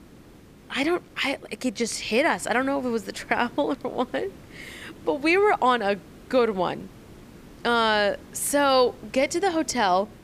i don't i like it just hit us i don't know if it was the travel or what but we were on a Good one. Uh, so get to the hotel,